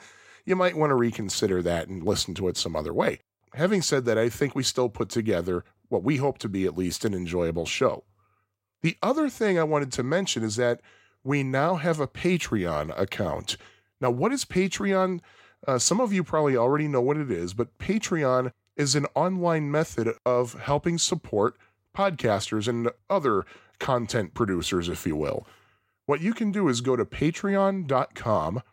you might want to reconsider that and listen to it some other way. Having said that, I think we still put together what we hope to be at least an enjoyable show. The other thing I wanted to mention is that we now have a Patreon account. Now, what is Patreon? Uh, some of you probably already know what it is, but Patreon. Is an online method of helping support podcasters and other content producers, if you will. What you can do is go to